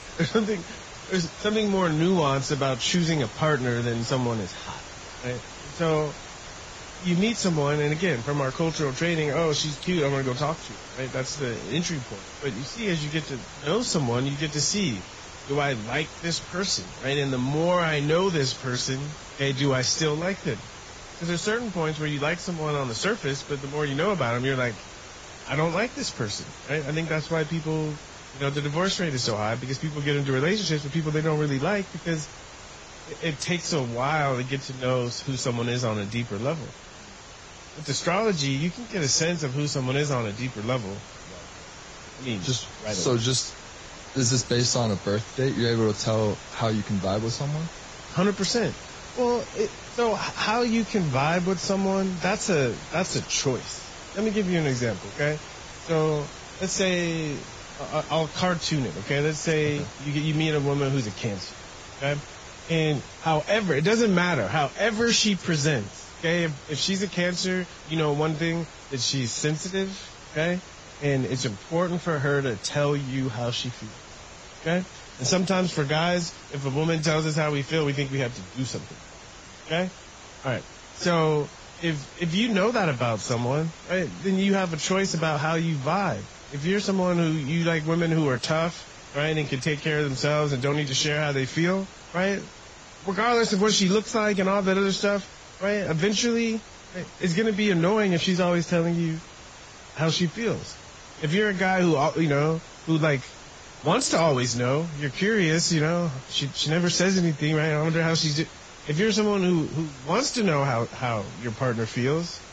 something there's something more nuanced about choosing a partner than someone is hot right and so you meet someone and again from our cultural training oh she's cute i'm gonna go talk to her right that's the entry point but you see as you get to know someone you get to see do i like this person right and the more i know this person okay do i still like them because there's certain points where you like someone on the surface but the more you know about them you're like i don't like this person right i think that's why people you know the divorce rate is so high because people get into relationships with people they don't really like because it, it takes a while to get to know who someone is on a deeper level mm. with astrology you can get a sense of who someone is on a deeper level right away i mean just right away. so just is this based on a birth date you're able to tell how you can vibe with someone 100% well it, so how you can vibe with someone that's a that's a choice let me give you an example, okay? So let's say I'll cartoon it, okay? Let's say okay. you get you meet a woman who's a cancer, okay? And however, it doesn't matter. However, she presents, okay? If, if she's a cancer, you know one thing that she's sensitive, okay? And it's important for her to tell you how she feels, okay? And sometimes for guys, if a woman tells us how we feel, we think we have to do something about it, okay? All right, so. If if you know that about someone, right, then you have a choice about how you vibe. If you're someone who you like women who are tough, right, and can take care of themselves and don't need to share how they feel, right, regardless of what she looks like and all that other stuff, right, eventually right, it's going to be annoying if she's always telling you how she feels. If you're a guy who you know who like wants to always know, you're curious, you know, she she never says anything, right? I wonder how she's doing. If you're someone who who wants to know how how your partner feels,